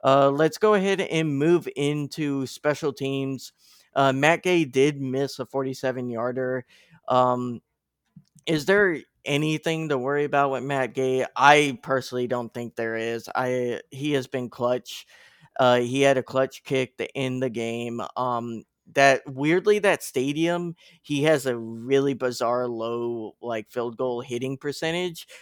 uh let's go ahead and move into special teams uh matt gay did miss a 47 yarder um is there anything to worry about with matt gay i personally don't think there is i he has been clutch uh he had a clutch kick to end the game um that weirdly that stadium he has a really bizarre low like field goal hitting percentage